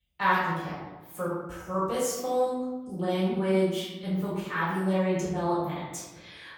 advocate for purposeful language and vocabulary development,